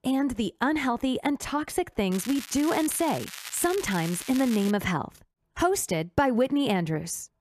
and the unhealthy and toxic things we do and say. Sometimes in the name of health. Hosted by Whitney Andrews,